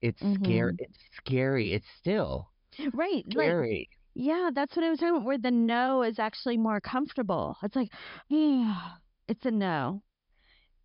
It's mm-hmm. scary it's scary. It's still right. scary. Like- yeah, that's what I was talking about, where the no is actually more comfortable. It's like, yeah, mm, it's a no.